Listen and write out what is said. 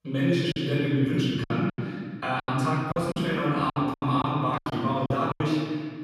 männliche Student irgendwie wünschen kann: äh, Am Tag Personal Trainer und Abend, am Abend Barkeeper. Und dadurch